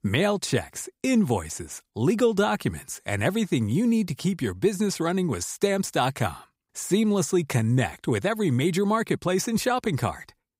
Mail checks, invoices, legal documents, and everything you need to keep your business running with Stamps.com seamlessly connect with every major marketplace and shopping cart.